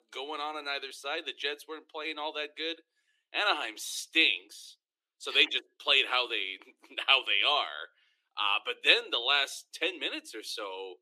going on on either side. The Jets weren't playing all that good. Anaheim stinks, so they just played how they how they are. Uh, but then the last ten minutes or so,